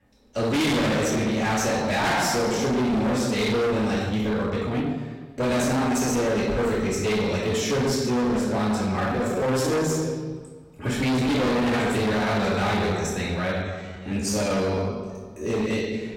A Libra is going to be asset backed, so it should be more stable than like Ether or Bitcoin, but that's not necessarily perfectly stable. Like it should still respond to market forces which means people are going to have to figure out how to evaluate this thing, right? And so it, it